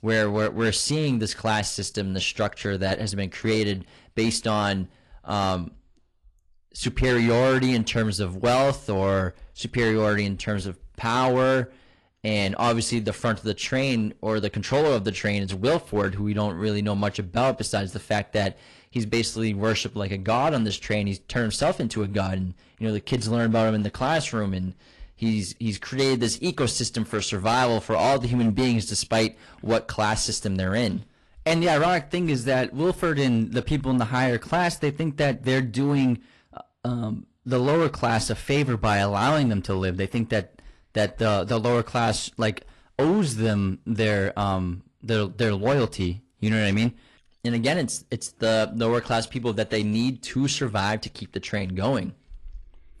where we're seeing this class system, the structure that has been created based on um, superiority in terms of wealth or superiority in terms of power. And obviously, the front of the train or the controller of the train is Wilford, who we don't really know much about, besides the fact that he's basically worshipped like a god on this train. He's turned himself into a god, and you know the kids learn about him in the classroom, and he's he's created this ecosystem for survival for all the human beings, despite what class system they're in. And the ironic thing is that Wilford and the people in the higher class they think that they're doing um, the lower class a favor by allowing them to live. They think that. That the the lower class like owes them their um their, their loyalty you know what I mean and again it's it's the lower class people that they need to survive to keep the train going